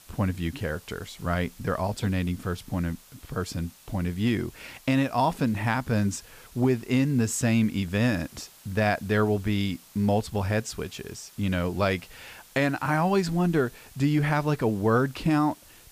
point of view characters, right? They're alternating first point of person point of view, and it often happens within the same event that there will be multiple head switches. You know, like, and I always wonder: Do you have like a word count